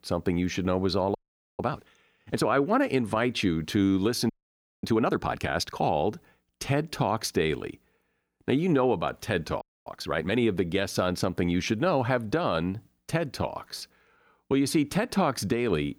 something you should know is all about and so i want to invite you to listen to another podcast called ted talks daily now you know about ted talks right many of the guests on something you should know have done Ted Talks. Well, you see Ted Talks Daily